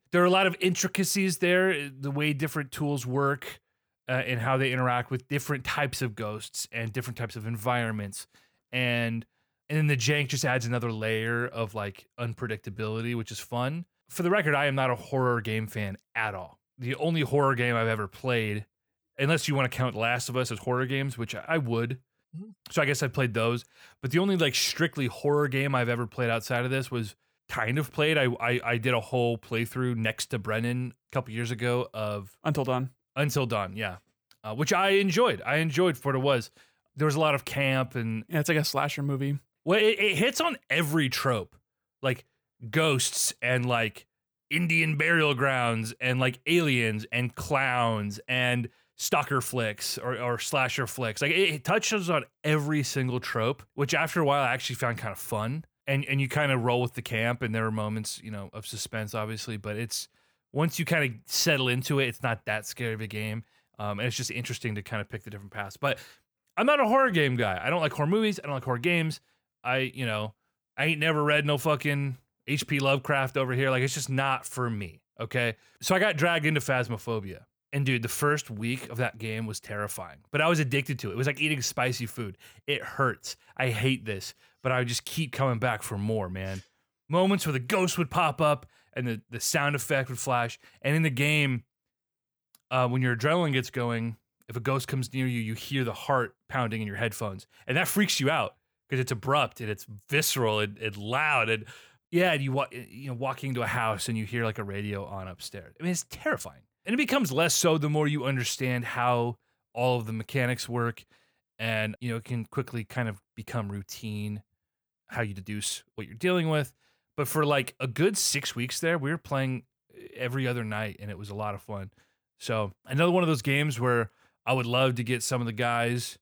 there are a lot of intricacies there, the way different tools work. Uh, and how they interact with different types of ghosts and different types of environments, and and then the jank just adds another layer of like unpredictability, which is fun. For the record, I am not a horror game fan at all. The only horror game I've ever played, unless you want to count Last of Us as horror games, which I would, mm-hmm. so I guess I played those. But the only like strictly horror game I've ever played outside of this was kind of played. I I, I did a whole playthrough next to Brennan a couple years ago of Until Dawn. Until Dawn, yeah. Uh, which I enjoyed. I enjoyed for what it was. There was a lot of camp, and yeah, it's like a slasher movie. Well, it, it hits on every trope, like ghosts and like Indian burial grounds, and like aliens and clowns and stalker flicks or or slasher flicks. Like it, it touches on every single trope. Which after a while, I actually found kind of fun, and and you kind of roll with the camp. And there are moments, you know, of suspense, obviously. But it's once you kind of settle into it, it's not that scary of a game. Um, and it's just interesting to kind of pick the different paths. But I'm not a horror game guy. I don't like horror movies. I don't like horror games. I, you know, I ain't never read no fucking HP Lovecraft over here. Like, it's just not for me. Okay. So I got dragged into Phasmophobia. And dude, the first week of that game was terrifying, but I was addicted to it. It was like eating spicy food. It hurts. I hate this, but I would just keep coming back for more, man. Moments where the ghost would pop up and the, the sound effect would flash. And in the game, uh, when your adrenaline gets going, if a ghost comes near you, you hear the heart pounding in your headphones, and that freaks you out because it's abrupt and it's visceral, and, and loud, and yeah, and you wa- you know walking to a house and you hear like a radio on upstairs. I mean, it's terrifying, and it becomes less so the more you understand how all of the mechanics work, and you know it can quickly kind of become routine how you deduce what you're dealing with, but for like a good six weeks there, we were playing every other night, and it was a lot of fun. So, another one of those games where I would love to get some of the guys